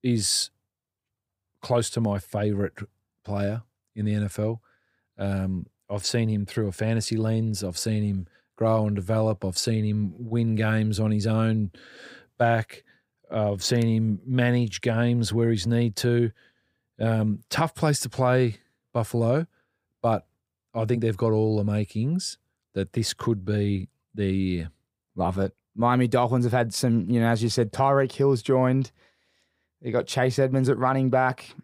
is close to my favorite player in the NFL. Um, I've seen him through a fantasy lens. I've seen him grow and develop. I've seen him win games on his own back. I've seen him manage games where he's need to. Um, tough place to play Buffalo, but I think they've got all the makings that this could be the Love it. Miami Dolphins have had some, you know, as you said, Tyreek Hill's joined. They got Chase Edmonds at running back.